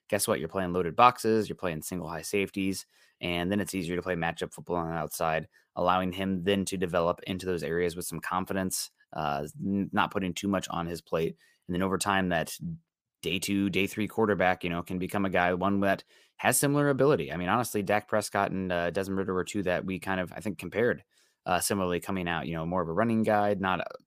Guess what? You're playing loaded boxes, you're playing single high safeties. And then it's easier to play matchup football on the outside, allowing him then to develop into those areas with some confidence, uh, n- not putting too much on his plate. And then over time, that day two, day three quarterback, you know, can become a guy, one that has similar ability. I mean, honestly, Dak Prescott and uh, Desmond Ritter were two that we kind of, I think, compared uh, similarly coming out, you know, more of a running guide, not